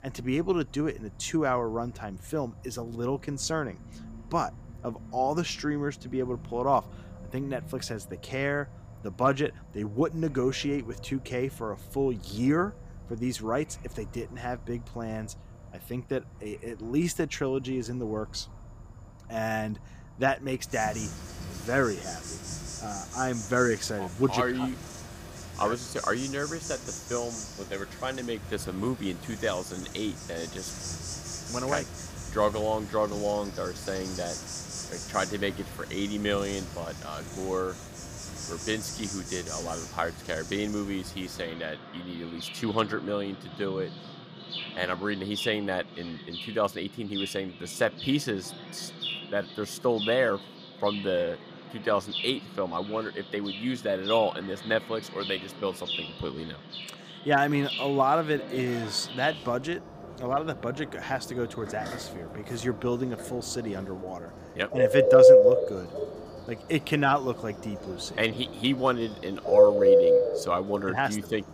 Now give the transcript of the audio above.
and to be able to do it in a 2 hour runtime film is a little concerning but of all the streamers to be able to pull it off i think netflix has the care the budget they wouldn't negotiate with 2k for a full year for these rights if they didn't have big plans i think that a, at least a trilogy is in the works and that makes daddy very happy uh, i'm very excited would Are you I was just say, are you nervous that the film, well, they were trying to make this a movie in 2008, that it just went away. Drug along, drug along. They're saying that they tried to make it for $80 million, but but uh, Gore Verbinski, who did a lot of the Pirates of the Caribbean movies, he's saying that you need at least $200 million to do it. And I'm reading, he's saying that in, in 2018, he was saying that the set pieces that they're still there from the. 2008 film i wonder if they would use that at all in this netflix or they just build something completely new yeah i mean a lot of it is that budget a lot of that budget has to go towards atmosphere because you're building a full city underwater yep. and if it doesn't look good like it cannot look like deep blue sea and he, he wanted an r rating so i wonder do you be. think